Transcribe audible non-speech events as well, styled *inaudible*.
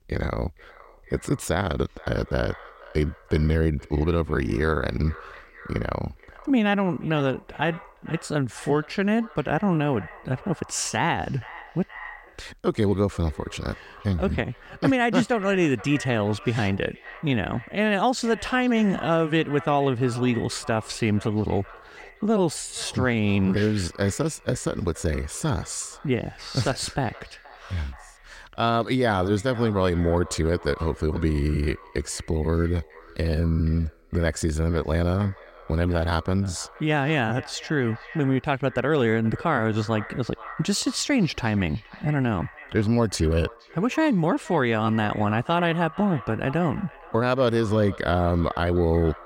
you know it's it's sad uh, that they've been married a little bit over a year and you know i mean i don't know that i it's unfortunate but i don't know i don't know if it's sad what okay we'll go for unfortunate okay *laughs* i mean i just don't know any of the details behind it you know and also the timing of it with all of his legal stuff seems a little a little strange there's as sus, as Sutton would say sus yes yeah, suspect *laughs* yeah uh, yeah there's definitely probably more to it that hopefully will be explored in the next season of atlanta whenever that happens yeah yeah that's true i mean we talked about that earlier in the car i was just like it's like just it's strange timing i don't know there's more to it i wish i had more for you on that one i thought i'd have more but i don't or how about his like um, i will